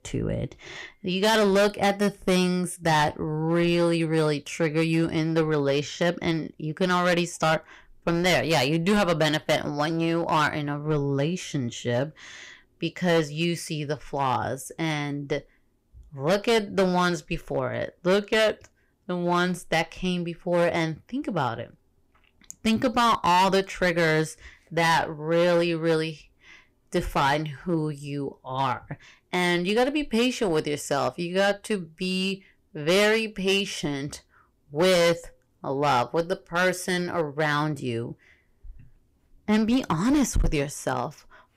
to it you gotta look at the things that really really trigger you in the relationship and you can already start from there. Yeah, you do have a benefit when you are in a relationship because you see the flaws and look at the ones before it. Look at the ones that came before and think about it. Think about all the triggers that really really define who you are. And you got to be patient with yourself. You got to be very patient with Love with the person around you and be honest with yourself.